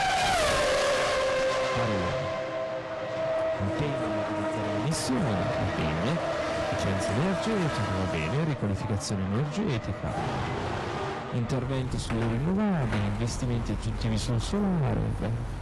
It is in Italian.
Vabbè, paroloni. Impegno nel dimezzare le emissioni, va bene. Efficienza energetica, va bene. Riqualificazione energetica. Intervento sulle rinnovabili, investimenti aggiuntivi sul solare. Beh,